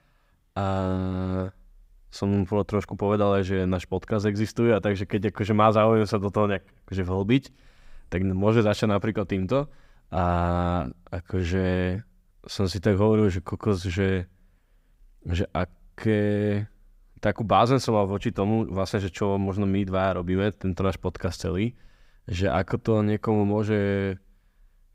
A som mu trošku povedal aj, že náš podcast existuje a takže keď akože má záujem sa do toho nejak akože vhlbiť, tak môže začať napríklad týmto. A akože som si tak hovoril, že kokos, že, že aké... Takú bázen som mal voči tomu, vlastne, že čo možno my dva robíme, tento náš podcast celý že ako to niekomu môže